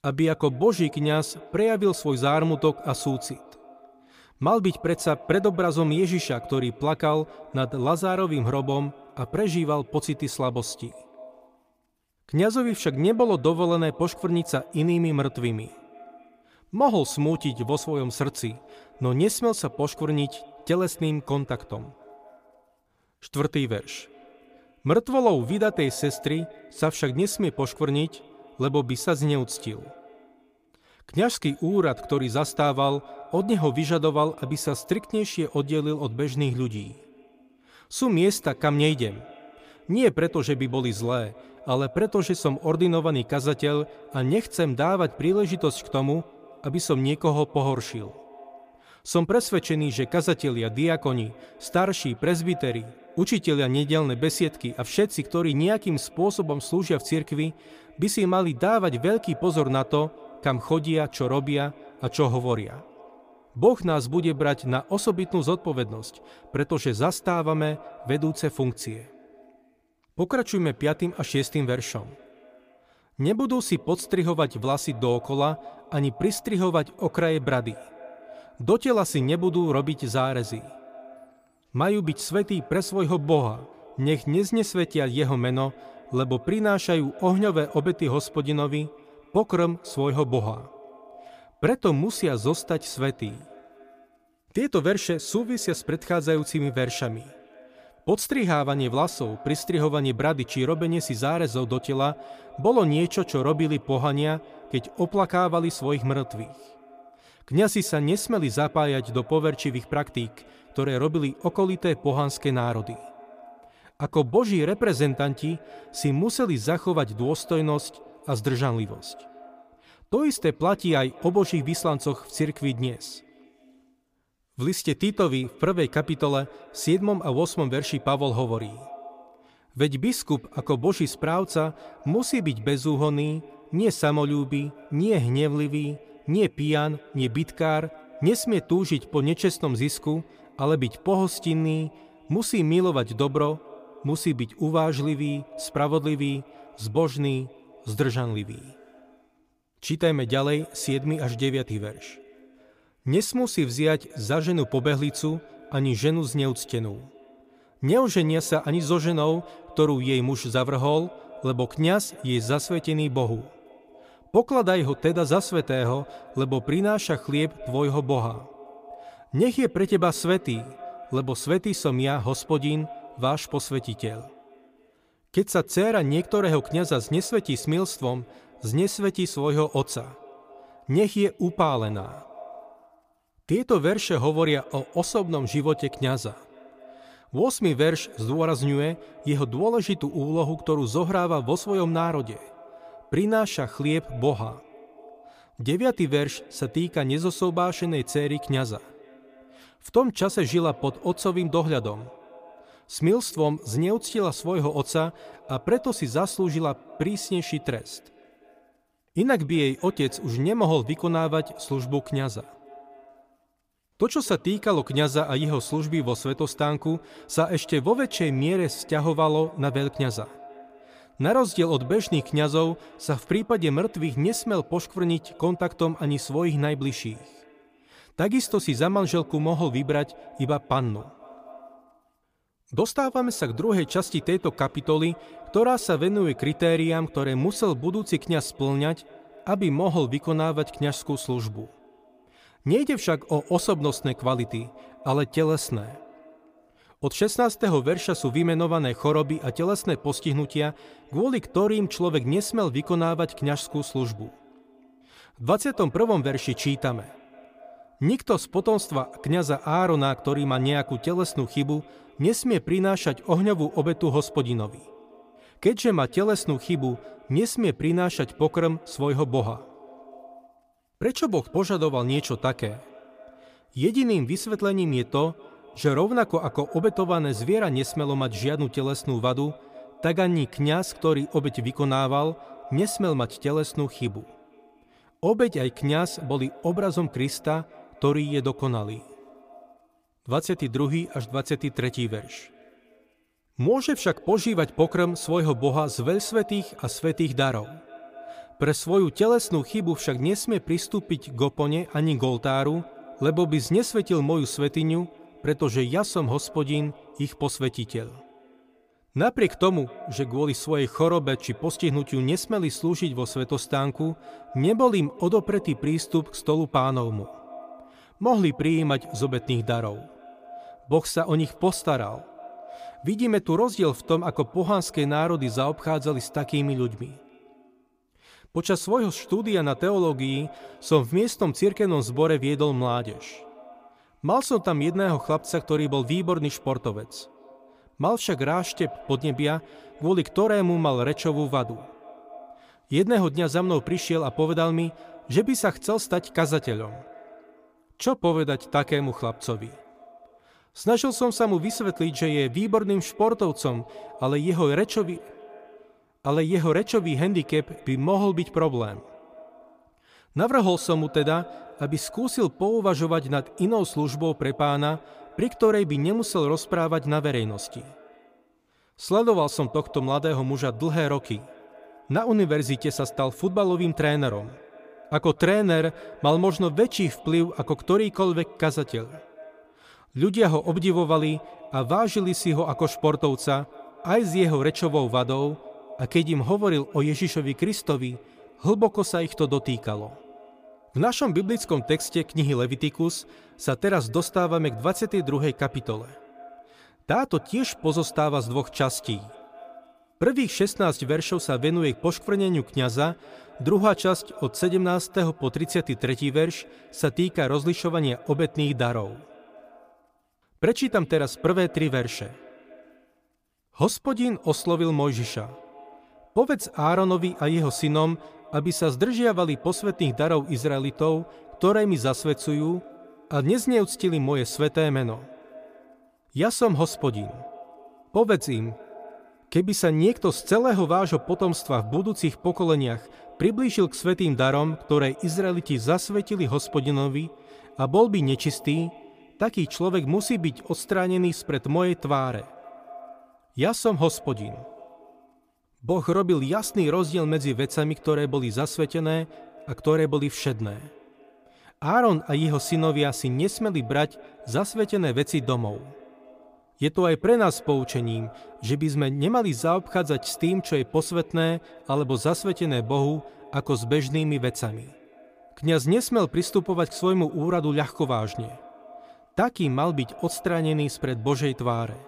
aby ako boží kňaz prejavil svoj zármutok a súcit. Mal byť predsa predobrazom Ježiša, ktorý plakal nad Lazárovým hrobom a prežíval pocity slabosti. Kňazovi však nebolo dovolené poškvrniť sa inými mŕtvými mohol smútiť vo svojom srdci, no nesmel sa poškvrniť telesným kontaktom. 4. verš. Mrtvolou vydatej sestry sa však nesmie poškvrniť, lebo by sa zneúctil. Kňažský úrad, ktorý zastával, od neho vyžadoval, aby sa striktnejšie oddelil od bežných ľudí. Sú miesta, kam nejdem. Nie preto, že by boli zlé, ale preto, že som ordinovaný kazateľ a nechcem dávať príležitosť k tomu, aby som niekoho pohoršil. Som presvedčený, že kazatelia, diakoni, starší, prezbiteri, učiteľia nedelné besiedky a všetci, ktorí nejakým spôsobom slúžia v cirkvi, by si mali dávať veľký pozor na to, kam chodia, čo robia a čo hovoria. Boh nás bude brať na osobitnú zodpovednosť, pretože zastávame vedúce funkcie. Pokračujme 5. a 6. veršom. Nebudú si podstrihovať vlasy dookola, ani pristrihovať okraje brady. Do tela si nebudú robiť zárezy. Majú byť svätí pre svojho Boha, nech neznesvetia jeho meno, lebo prinášajú ohňové obety hospodinovi pokrom svojho Boha. Preto musia zostať svätí. Tieto verše súvisia s predchádzajúcimi veršami. Podstrihávanie vlasov, pristrihovanie brady či robenie si zárezov do tela bolo niečo, čo robili pohania, keď oplakávali svojich mŕtvych. Kňazi sa nesmeli zapájať do poverčivých praktík, ktoré robili okolité pohanské národy. Ako boží reprezentanti si museli zachovať dôstojnosť a zdržanlivosť. To isté platí aj o božích vyslancoch v cirkvi dnes. V liste Titovi v prvej kapitole 7. a 8. verši Pavol hovorí Veď biskup ako boží správca musí byť bezúhonný, nie samolúbý, nie hnevlivý, nie pijan, nie bitkár, nesmie túžiť po nečestnom zisku, ale byť pohostinný, musí milovať dobro, musí byť uvážlivý, spravodlivý, zbožný, zdržanlivý. Čítajme ďalej 7. až 9. verš. Nesmú si vziať za ženu pobehlicu ani ženu zneustenú. Neoženia sa ani zo so ženou, ktorú jej muž zavrhol, lebo kňaz je zasvetený Bohu. Pokladaj ho teda za svetého, lebo prináša chlieb tvojho Boha. Nech je pre teba svetý, lebo svetý som ja, hospodin, váš posvetiteľ. Keď sa dcéra niektorého kniaza znesvetí s milstvom, znesvetí svojho oca. Nech je upálená. Tieto verše hovoria o osobnom živote kňaza. 8. verš zdôrazňuje jeho dôležitú úlohu, ktorú zohráva vo svojom národe. Prináša chlieb Boha. 9. verš sa týka nezosobášenej céry kňaza. V tom čase žila pod otcovým dohľadom. S milstvom zneuctila svojho otca a preto si zaslúžila prísnejší trest. Inak by jej otec už nemohol vykonávať službu kňaza. To, čo sa týkalo kniaza a jeho služby vo svetostánku, sa ešte vo väčšej miere vzťahovalo na veľkňaza. Na rozdiel od bežných kniazov sa v prípade mŕtvych nesmel poškvrniť kontaktom ani svojich najbližších. Takisto si za manželku mohol vybrať iba pannu. Dostávame sa k druhej časti tejto kapitoly, ktorá sa venuje kritériám, ktoré musel budúci kniaz splňať, aby mohol vykonávať kniažskú službu. Nejde však o osobnostné kvality, ale telesné. Od 16. verša sú vymenované choroby a telesné postihnutia, kvôli ktorým človek nesmel vykonávať kniažskú službu. V 21. verši čítame: Nikto z potomstva kniaza Árona, ktorý má nejakú telesnú chybu, nesmie prinášať ohňovú obetu hospodinovi. Keďže má telesnú chybu, nesmie prinášať pokrm svojho boha. Prečo Boh požadoval niečo také? Jediným vysvetlením je to, že rovnako ako obetované zviera nesmelo mať žiadnu telesnú vadu, tak ani kniaz, ktorý obeď vykonával, nesmel mať telesnú chybu. Obeď aj kniaz boli obrazom Krista, ktorý je dokonalý. 22. až 23. verš Môže však požívať pokrm svojho Boha z veľsvetých a svetých darov. Pre svoju telesnú chybu však nesmie pristúpiť Gopone ani Goltáru, lebo by znesvetil moju svetiňu, pretože ja som hospodín, ich posvetiteľ. Napriek tomu, že kvôli svojej chorobe či postihnutiu nesmeli slúžiť vo svetostánku, nebol im odopretý prístup k stolu pánovmu. Mohli prijímať zobetných darov. Boh sa o nich postaral. Vidíme tu rozdiel v tom, ako pohanské národy zaobchádzali s takými ľuďmi. Počas svojho štúdia na teológii som v miestnom cirkevnom zbore viedol mládež. Mal som tam jedného chlapca, ktorý bol výborný športovec. Mal však rášteb pod podnebia, kvôli ktorému mal rečovú vadu. Jedného dňa za mnou prišiel a povedal mi, že by sa chcel stať kazateľom. Čo povedať takému chlapcovi? Snažil som sa mu vysvetliť, že je výborným športovcom, ale jeho rečový ale jeho rečový handicap by mohol byť problém. Navrhol som mu teda, aby skúsil pouvažovať nad inou službou pre pána, pri ktorej by nemusel rozprávať na verejnosti. Sledoval som tohto mladého muža dlhé roky. Na univerzite sa stal futbalovým trénerom. Ako tréner mal možno väčší vplyv ako ktorýkoľvek kazateľ. Ľudia ho obdivovali a vážili si ho ako športovca aj s jeho rečovou vadou. A keď im hovoril o Ježišovi Kristovi, hlboko sa ich to dotýkalo. V našom biblickom texte knihy Leviticus sa teraz dostávame k 22. kapitole. Táto tiež pozostáva z dvoch častí. Prvých 16 veršov sa venuje k poškvrneniu kniaza, druhá časť od 17. po 33. verš sa týka rozlišovania obetných darov. Prečítam teraz prvé tri verše. Hospodin oslovil Mojžiša povedz Áronovi a jeho synom, aby sa zdržiavali posvetných darov Izraelitov, ktoré mi zasvecujú a dnes moje sveté meno. Ja som hospodín. Povedz im, keby sa niekto z celého vášho potomstva v budúcich pokoleniach priblížil k svetým darom, ktoré Izraeliti zasvetili hospodinovi a bol by nečistý, taký človek musí byť odstránený spred mojej tváre. Ja som hospodín. Boh robil jasný rozdiel medzi vecami, ktoré boli zasvetené a ktoré boli všedné. Áron a jeho synovia si nesmeli brať zasvetené veci domov. Je to aj pre nás poučením, že by sme nemali zaobchádzať s tým, čo je posvetné alebo zasvetené Bohu ako s bežnými vecami. Kňaz nesmel pristupovať k svojmu úradu ľahko vážne. Taký mal byť odstránený spred Božej tváre.